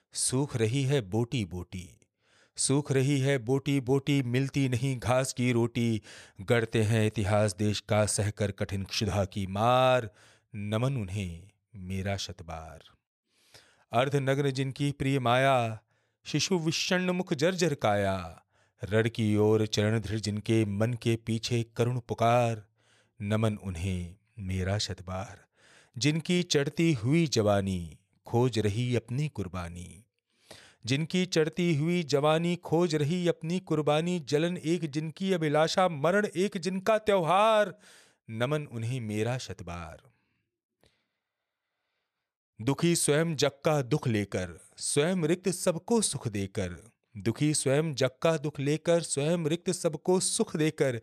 सूख रही है बोटी बोटी सूख रही है बोटी बोटी मिलती नहीं घास की रोटी गढ़ते हैं इतिहास देश का सहकर कठिन क्षुधा की मार नमन उन्हें मेरा सतबार अर्ध नग्न जिनकी प्रिय माया शिशु विष्य मुख जर्जर काया रड़ की ओर चरणधिर जिनके मन के पीछे करुण पुकार नमन उन्हें मेरा शतबार, जिनकी चढ़ती हुई जवानी खोज रही अपनी कुर्बानी जिनकी चढ़ती हुई जवानी खोज रही अपनी कुर्बानी जलन एक जिनकी अभिलाषा मरण एक जिनका त्योहार नमन उन्हें मेरा सतबार दुखी स्वयं का दुख लेकर स्वयं रिक्त सबको सुख देकर दुखी स्वयं का दुख लेकर स्वयं रिक्त सबको सुख देकर